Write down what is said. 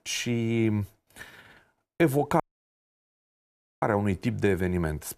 ci evocarea unui tip de eveniment.